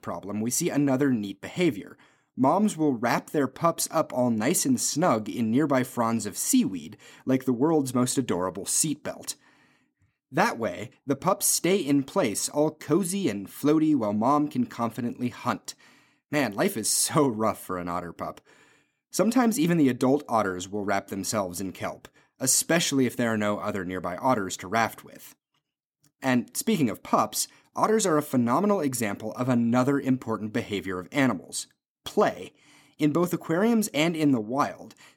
problem, we see another neat behavior. Moms will wrap their pups up all nice and snug in nearby fronds of seaweed, like the world's most adorable seatbelt. That way, the pups stay in place, all cozy and floaty, while mom can confidently hunt. Man, life is so rough for an otter pup. Sometimes even the adult otters will wrap themselves in kelp, especially if there are no other nearby otters to raft with. And speaking of pups, otters are a phenomenal example of another important behavior of animals play. In both aquariums and in the wild,